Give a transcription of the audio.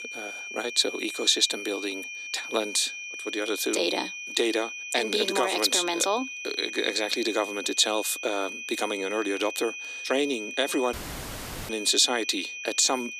uh, right? So, ecosystem building, talent what were the other two data data and, and being the more experimental uh, exactly the government itself um, becoming an early adopter training everyone in society at some